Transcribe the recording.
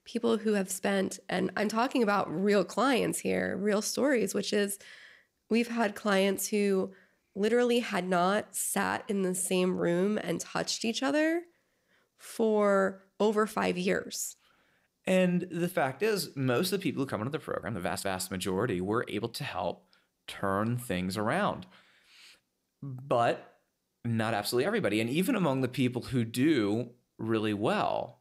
people who have spent, and I'm talking about real clients here, real stories, which is we've had clients who literally had not sat in the same room and touched each other for over five years. And the fact is, most of the people who come into the program, the vast, vast majority, were able to help turn things around. But not absolutely everybody and even among the people who do really well